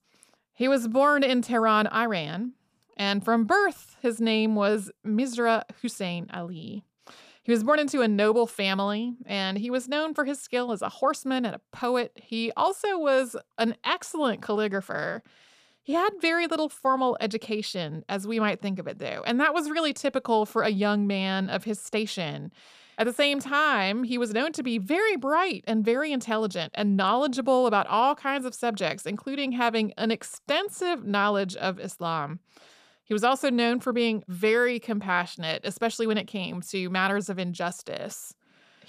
He was born in Tehran, Iran, and from birth his name was Mizra Hussein Ali. He was born into a noble family and he was known for his skill as a horseman and a poet. He also was an excellent calligrapher. He had very little formal education, as we might think of it, though, and that was really typical for a young man of his station. At the same time, he was known to be very bright and very intelligent and knowledgeable about all kinds of subjects, including having an extensive knowledge of Islam. He was also known for being very compassionate, especially when it came to matters of injustice.